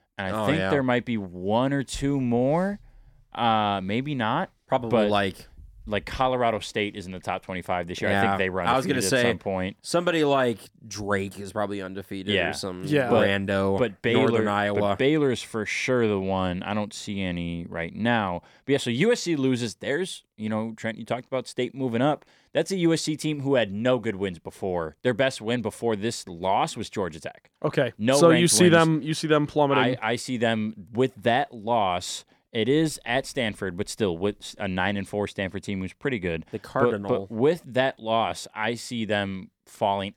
And I oh, think yeah. there might be one or two more. Uh maybe not. Probably but- like like colorado state is in the top 25 this year yeah. i think they run i was going to say some point somebody like drake is probably undefeated yeah. or some brandon yeah. but, Baylor, but baylor's for sure the one i don't see any right now but yeah so usc loses There's, you know trent you talked about state moving up that's a usc team who had no good wins before their best win before this loss was georgia tech okay no so you see wins. them you see them plummeting i, I see them with that loss it is at Stanford, but still with a nine and four Stanford team was pretty good. The Cardinal. But, but with that loss, I see them falling